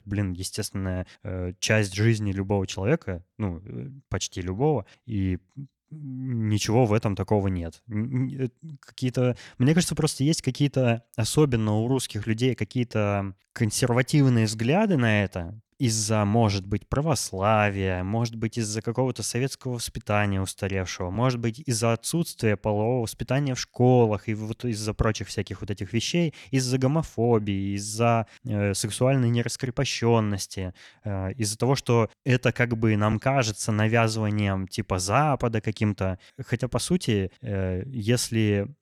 блин, естественная часть жизни любого человека, ну, почти любого, и ничего в этом такого нет. Какие-то... Мне кажется, просто есть какие-то, особенно у русских людей, какие-то консервативные взгляды на это, из-за, может быть, православия, может быть, из-за какого-то советского воспитания устаревшего, может быть, из-за отсутствия полового воспитания в школах и вот из-за прочих всяких вот этих вещей, из-за гомофобии, из-за э, сексуальной нераскрепощенности, э, из-за того, что это как бы нам кажется навязыванием типа Запада каким-то. Хотя, по сути, э, если...